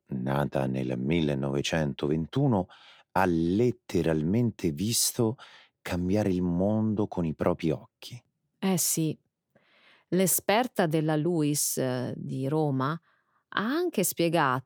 nata nel 1921, ha letteralmente visto cambiare il mondo con i propri occhi. Eh sì. L'esperta della Luis di Roma ha anche